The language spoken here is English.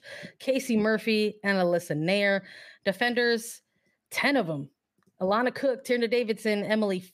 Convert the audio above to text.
Casey Murphy, and Alyssa Nair. Defenders, 10 of them Alana Cook, Tierna Davidson, Emily